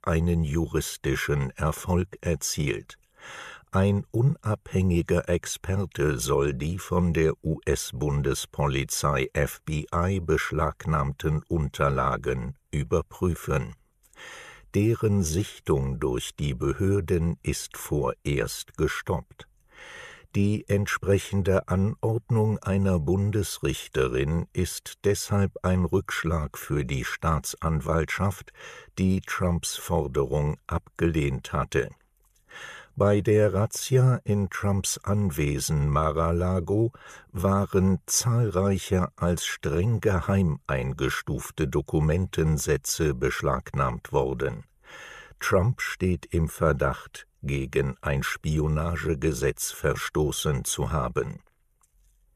einen juristischen Erfolg erzielt. Ein unabhängiger Experte soll die von der US-Bundespolizei FBI beschlagnahmten Unterlagen überprüfen. Deren Sichtung durch die Behörden ist vorerst gestoppt. Die entsprechende Anordnung einer Bundesrichterin ist deshalb ein Rückschlag für die Staatsanwaltschaft, die Trumps Forderung abgelehnt hatte. Bei der Razzia in Trumps Anwesen Mar-a-Lago waren zahlreiche als streng geheim eingestufte Dokumentensätze beschlagnahmt worden. Trump steht im Verdacht gegen ein Spionagegesetz verstoßen zu haben.